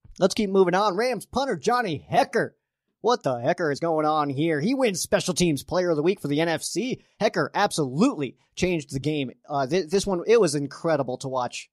Let's keep moving on. Rams punter Johnny Hecker. What the hecker is going on here? He wins special teams player of the week for the NFC. Hecker absolutely changed the game. Uh, th- this one, it was incredible to watch